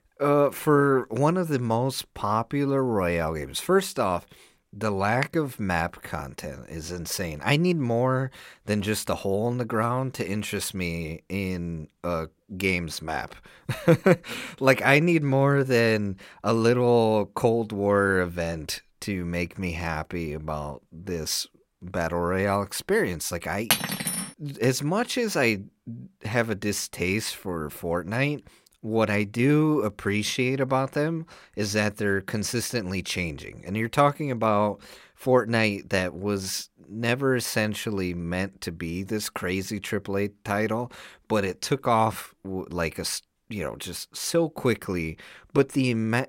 for one of the most popular royale games. First off, the lack of map content is insane. I need more than just a hole in the ground to interest me in a game's map. like, I need more than a little Cold War event to make me happy about this battle royale experience. Like I as much as I have a distaste for Fortnite, what I do appreciate about them is that they're consistently changing. And you're talking about Fortnite that was never essentially meant to be this crazy AAA title, but it took off like a you know, just so quickly, but the imme-